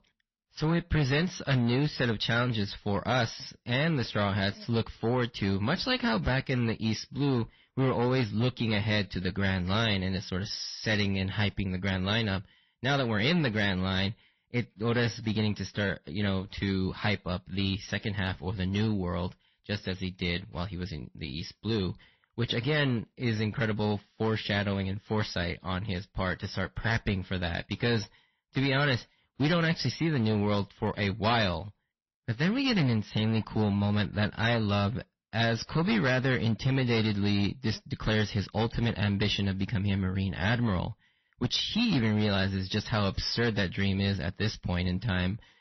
So it presents a new set of challenges for us and the Straw Hats to look forward to, much like how back in the East Blue, we were always looking ahead to the Grand Line and it's sort of setting and hyping the Grand Line up. Now that we're in the Grand Line, it Oda's beginning to start, you know, to hype up the second half or the new world, just as he did while he was in the East Blue. Which again is incredible foreshadowing and foresight on his part to start prepping for that. Because to be honest, we don't actually see the new world for a while. But then we get an insanely cool moment that I love as Kobe rather intimidatedly dis- declares his ultimate ambition of becoming a Marine Admiral, which he even realizes just how absurd that dream is at this point in time.